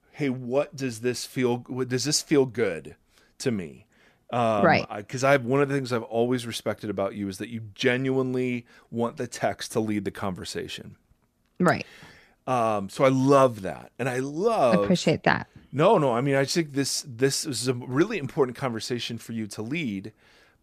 Hey, what does this feel? What, does this feel good to me? Um, right because I, I have one of the things i've always respected about you is that you genuinely want the text to lead the conversation right um, so i love that and i love i appreciate that no no i mean i just think this this is a really important conversation for you to lead